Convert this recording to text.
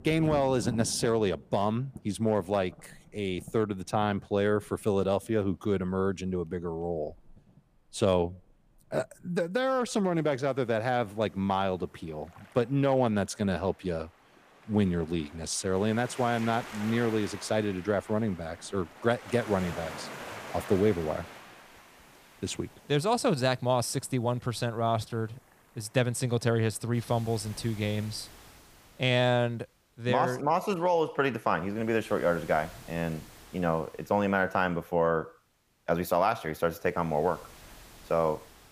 Gainwell isn't necessarily a bum. He's more of like a third of the time player for Philadelphia who could emerge into a bigger role. So, uh, th- there are some running backs out there that have like mild appeal, but no one that's going to help you win your league necessarily, and that's why I'm not nearly as excited to draft running backs or get running backs off the waiver wire. This week, there's also Zach Moss, 61% rostered. Is Devin Singletary has three fumbles in two games. And Moss Moss's role is pretty defined. He's going to be the short yarders guy. And, you know, it's only a matter of time before, as we saw last year, he starts to take on more work. So